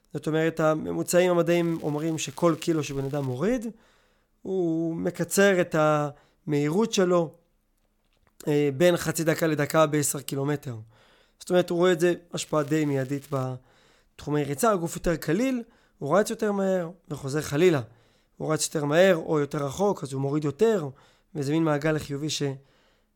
זאת אומרת, הממוצעים המדעים אומרים שכל קילו שבן אדם מוריד, הוא מקצר את המהירות שלו בין חצי דקה לדקה בעשר קילומטר. זאת אומרת, הוא רואה את זה השפעה די מיידית בתחומי ריצה. הגוף יותר קליל, הוא רץ יותר מהר וחוזר חלילה. הוא רץ יותר מהר או יותר רחוק, אז הוא מוריד יותר, וזה מין מעגל חיובי